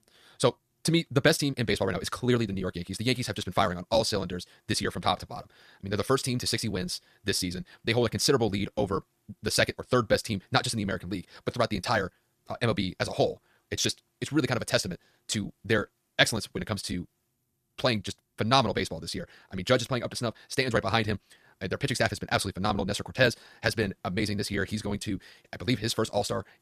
So, to me, the best team in baseball right now is clearly the New York Yankees. The Yankees have just been firing on all cylinders this year from top to bottom. I mean, they're the first team to 60 wins this season they hold a considerable lead over the second or third best team not just in the American League but throughout the entire uh, MLB as a whole it's just it's really kind of a testament to their excellence when it comes to playing just phenomenal baseball this year I mean Judge is playing up to snuff Stanton's right behind him and their pitching staff has been absolutely phenomenal Nestor Cortez has been amazing this year he's going to i believe his first all-star